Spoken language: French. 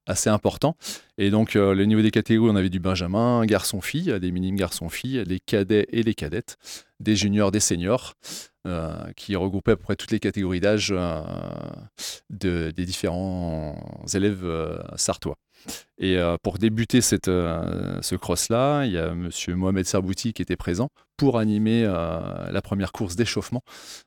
assez important. Et donc, au niveau des catégories, on avait du Benjamin, garçon-fille, des minimes garçons-filles, les cadets et les cadettes. Des juniors, des seniors, euh, qui regroupaient à peu près toutes les catégories d'âge euh, de, des différents élèves euh, sartois. Et euh, pour débuter cette, euh, ce cross-là, il y a M. Mohamed Sarbouti qui était présent pour animer euh, la première course d'échauffement,